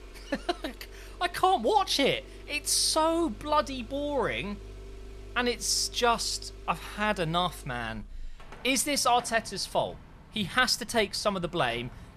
I can't watch it. It's so bloody boring. And it's just, I've had enough, man. Is this Arteta's fault? He has to take some of the blame.